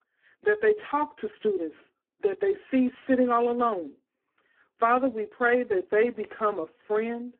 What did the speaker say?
that they talk to students that they see sitting all alone. Father, we pray that they become a friend